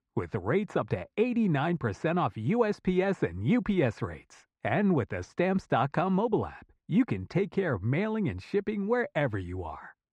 with rates up to 89% off USPS and UPS rates, and with the Stamps.com mobile app. You can take care of mailing and shipping wherever you are.